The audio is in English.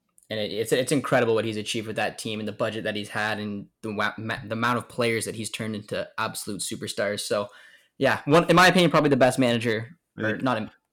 and it, it's it's incredible what he's achieved with that team and the budget that he's had and the, wa- ma- the amount of players that he's turned into absolute superstars so yeah one, in my opinion probably the best manager or I mean, not him